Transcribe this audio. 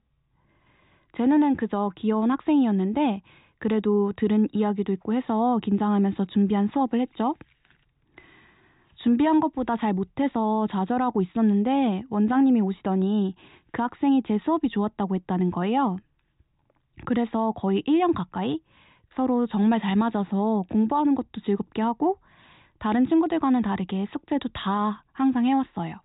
제 눈엔 그저 귀여운 학생이었는데, 그래도 들은 이야기도 있고 해서 긴장하면서 준비한 수업을 했죠. 준비한 것보다 잘 못해서 좌절하고 있었는데, 원장님이 오시더니 그 학생이 제 수업이 좋았다고 했다는 거예요. 그래서 거의 1년 가까이 서로 정말 잘 맞아서 공부하는 것도 즐겁게 하고, 다른 친구들과는 다르게 숙제도 다 항상 해왔어요.